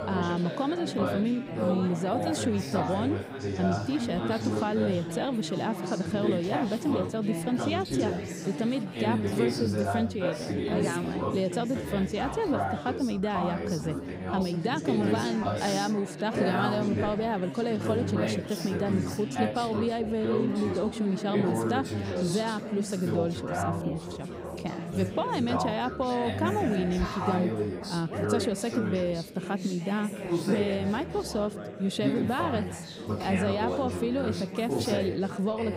המקום הזה שלפעמים לזהות איזשהו יתרון אמיתי שאתה תוכל לייצר ושלאף אחד אחר לא יהיה, ובעצם לייצר דיפרנציאציה. זה תמיד gap versus differentiator. לגמרי. אז exactly. לייצר את הדיפרנציאציה והבטחת המידע היה כזה. המידע כמובן היה מאובטח גם עד היום בפאור power אבל כל היכולת של לשתף מידע מחוץ לפאור power ולדאוג שהוא נשאר מאובטח, זה הפלוס הגדול שהוספנו עכשיו. כן. ופה האמת שהיה פה כמה ווינים, כי גם הקבוצה שעוסקת באבטחת מידע במייקרוסופט יושבת בארץ. אז היה פה אפילו את הכיף של לחבור